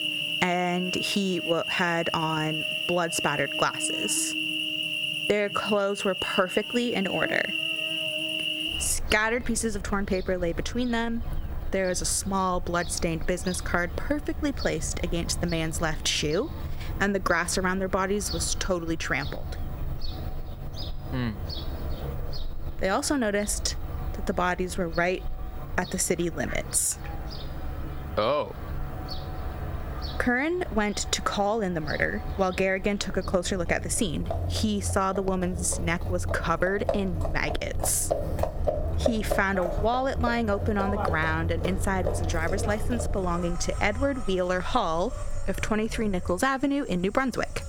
and he w- had on blood spattered glasses. Their clothes were perfectly in order. Scattered pieces of torn paper lay between them. There was a small, blood stained business card perfectly placed against the man's left shoe, and the grass around their bodies was totally trampled. Hmm. They also noticed that the bodies were right at the city limits. Oh. Curran went to call in the murder while Garrigan took a closer look at the scene. He saw the woman's neck was covered in maggots. He found a wallet lying open on the ground, and inside was a driver's license belonging to Edward Wheeler Hall of 23 Nichols Avenue in New Brunswick.